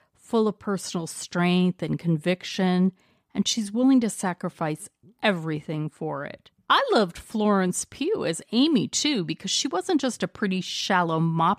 full of personal strength and conviction, and she's willing to sacrifice everything for it. I loved Florence Pugh as Amy too because she wasn't just a pretty shallow